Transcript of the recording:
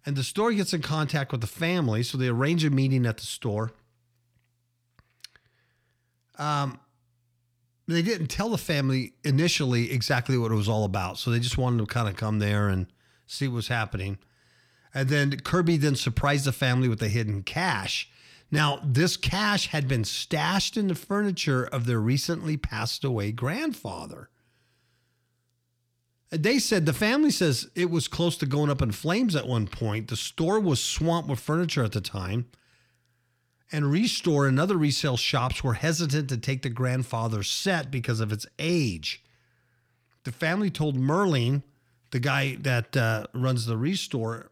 and the store gets in contact with the family so they arrange a meeting at the store um they didn't tell the family initially exactly what it was all about so they just wanted to kind of come there and see what was happening and then kirby then surprised the family with the hidden cash now this cash had been stashed in the furniture of their recently passed away grandfather they said the family says it was close to going up in flames at one point the store was swamped with furniture at the time and restore and other resale shops were hesitant to take the grandfather's set because of its age. The family told Merlin, the guy that uh, runs the restore,